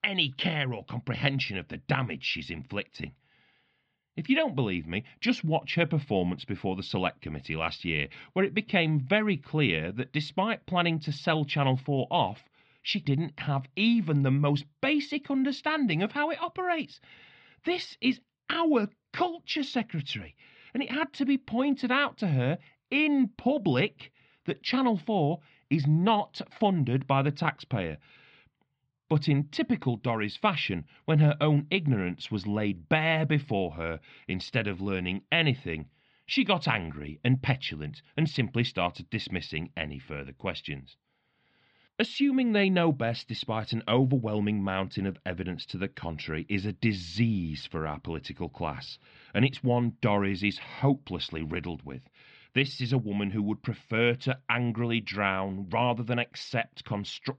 any care or comprehension of the damage she's inflicting. If you don't believe me, just watch her performance before the Select Committee last year, where it became very clear that despite planning to sell Channel 4 off, she didn't have even the most basic understanding of how it operates. This is our culture secretary, and it had to be pointed out to her in public that Channel 4 is not funded by the taxpayer. But in typical Dorry's fashion, when her own ignorance was laid bare before her instead of learning anything, she got angry and petulant and simply started dismissing any further questions assuming they know best despite an overwhelming mountain of evidence to the contrary is a disease for our political class and it's one Doris is hopelessly riddled with this is a woman who would prefer to angrily drown rather than accept